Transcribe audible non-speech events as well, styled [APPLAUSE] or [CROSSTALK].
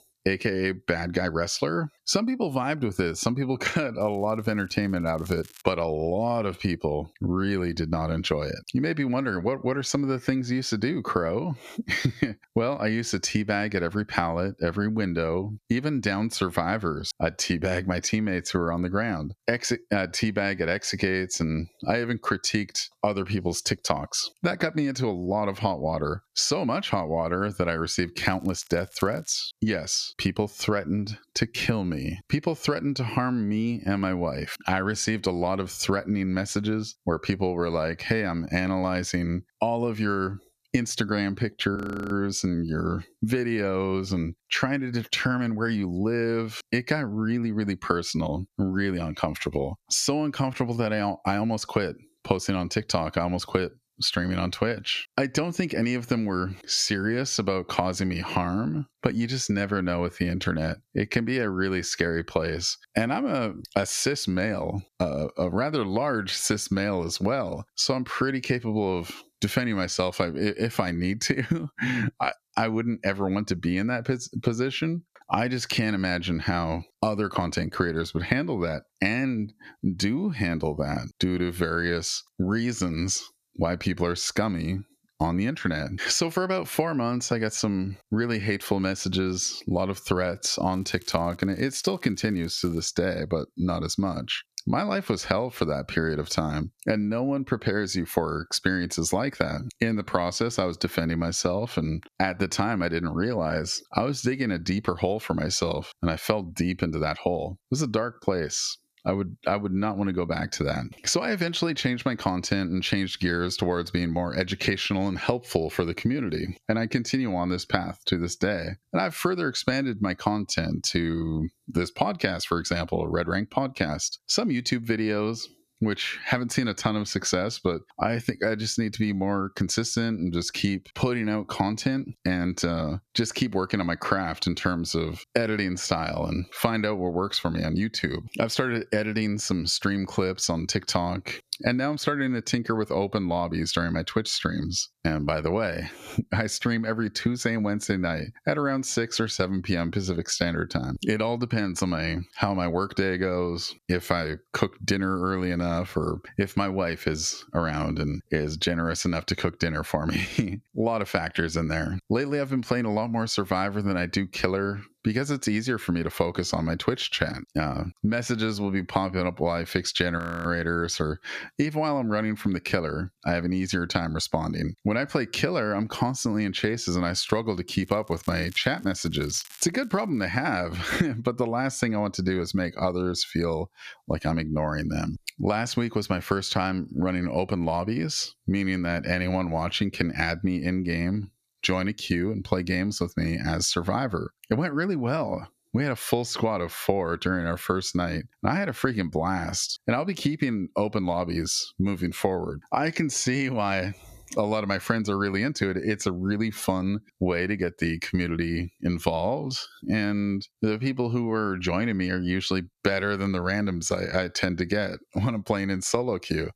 aka bad guy wrestler some people vibed with it. Some people cut a lot of entertainment out of it, but a lot of people really did not enjoy it. You may be wondering, what, what are some of the things you used to do, Crow? [LAUGHS] well, I used to teabag at every pallet, every window, even down survivors. I'd teabag my teammates who were on the ground, Exi- I'd teabag at Exegates, and I even critiqued other people's TikToks. That got me into a lot of hot water. So much hot water that I received countless death threats. Yes, people threatened to kill me. People threatened to harm me and my wife. I received a lot of threatening messages where people were like, hey, I'm analyzing all of your Instagram pictures and your videos and trying to determine where you live. It got really, really personal, really uncomfortable. So uncomfortable that I I almost quit posting on TikTok. I almost quit Streaming on Twitch. I don't think any of them were serious about causing me harm, but you just never know with the internet. It can be a really scary place. And I'm a a cis male, a a rather large cis male as well. So I'm pretty capable of defending myself if I need to. [LAUGHS] I, I wouldn't ever want to be in that position. I just can't imagine how other content creators would handle that and do handle that due to various reasons. Why people are scummy on the internet. So, for about four months, I got some really hateful messages, a lot of threats on TikTok, and it still continues to this day, but not as much. My life was hell for that period of time, and no one prepares you for experiences like that. In the process, I was defending myself, and at the time, I didn't realize I was digging a deeper hole for myself, and I fell deep into that hole. It was a dark place. I would I would not want to go back to that. So I eventually changed my content and changed gears towards being more educational and helpful for the community. And I continue on this path to this day. And I've further expanded my content to this podcast, for example, a red rank podcast, some YouTube videos. Which haven't seen a ton of success, but I think I just need to be more consistent and just keep putting out content and uh, just keep working on my craft in terms of editing style and find out what works for me on YouTube. I've started editing some stream clips on TikTok, and now I'm starting to tinker with open lobbies during my Twitch streams. And by the way, I stream every Tuesday and Wednesday night at around 6 or 7 p.m. Pacific Standard Time. It all depends on my how my workday goes, if I cook dinner early enough or if my wife is around and is generous enough to cook dinner for me. [LAUGHS] a lot of factors in there. Lately I've been playing a lot more survivor than I do killer. Because it's easier for me to focus on my Twitch chat. Uh, messages will be popping up while I fix generators, or even while I'm running from the killer, I have an easier time responding. When I play killer, I'm constantly in chases and I struggle to keep up with my chat messages. It's a good problem to have, but the last thing I want to do is make others feel like I'm ignoring them. Last week was my first time running open lobbies, meaning that anyone watching can add me in game. Join a queue and play games with me as survivor. It went really well. We had a full squad of 4 during our first night, and I had a freaking blast. And I'll be keeping open lobbies moving forward. I can see why a lot of my friends are really into it. It's a really fun way to get the community involved. And the people who are joining me are usually better than the randoms I, I tend to get when I'm playing in solo queue.